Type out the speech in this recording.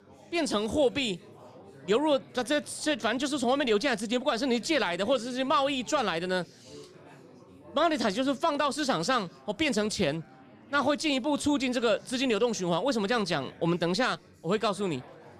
，变成货币流入它这这反正就是从外面流进来的资金，不管是你借来的或者是贸易赚来的呢，monetize 就是放到市场上哦，变成钱，那会进一步促进这个资金流动循环。为什么这样讲？我们等一下我会告诉你